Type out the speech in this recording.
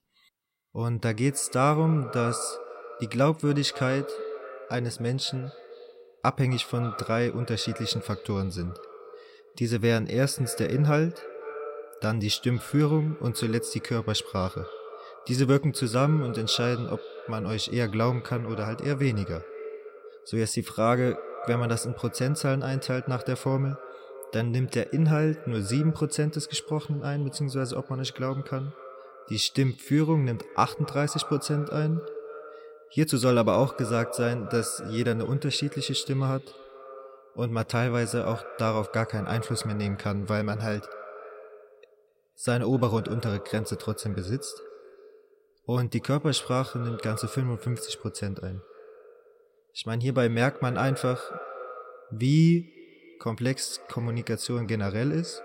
Und da geht es darum, dass die Glaubwürdigkeit eines Menschen abhängig von drei unterschiedlichen Faktoren sind. Diese wären erstens der Inhalt, dann die Stimmführung und zuletzt die Körpersprache. Diese wirken zusammen und entscheiden, ob man euch eher glauben kann oder halt eher weniger. So ist die Frage, wenn man das in Prozentzahlen einteilt nach der Formel, dann nimmt der Inhalt nur 7% des Gesprochenen ein, beziehungsweise ob man euch glauben kann. Die Stimmführung nimmt 38% ein. Hierzu soll aber auch gesagt sein, dass jeder eine unterschiedliche Stimme hat. Und man teilweise auch darauf gar keinen Einfluss mehr nehmen kann, weil man halt seine obere und untere Grenze trotzdem besitzt. Und die Körpersprache nimmt ganze 55% ein. Ich meine, hierbei merkt man einfach, wie komplex Kommunikation generell ist.